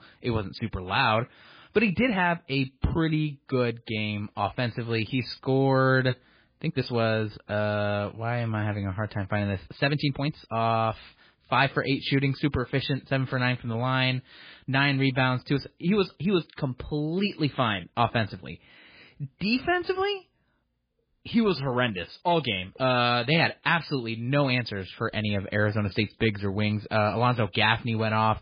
It wasn't super loud. But he did have a pretty good game offensively. He scored, I think this was, uh, why am I having a hard time finding this, 17 points off... Five for eight shooting, super efficient. Seven for nine from the line, nine rebounds. Two. He was he was completely fine offensively. Defensively, he was horrendous all game. Uh, they had absolutely no answers for any of Arizona State's bigs or wings. Uh, Alonzo Gaffney went off.